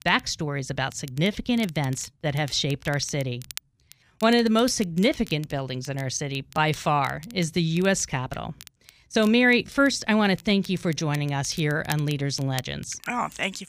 backstories about significant events that have shaped our city. One of the most significant buildings in our city, by far, is the U.S. Capitol. So, Mary, first, I want to thank you for joining us here on Leaders and Legends. Oh, thank you